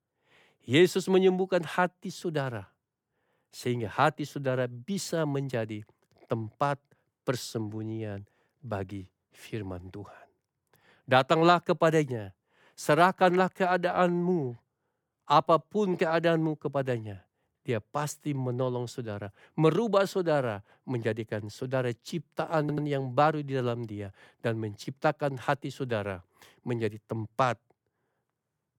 Yesus menyembuhkan hati saudara sehingga hati saudara bisa menjadi tempat persembunyian bagi firman Tuhan datanglah kepadanya serahkanlah keadaanmu apapun keadaanmu kepadanya dia pasti menolong saudara merubah saudara menjadikan saudara ciptaan yang baru di dalam dia dan menciptakan hati saudara menjadi tempat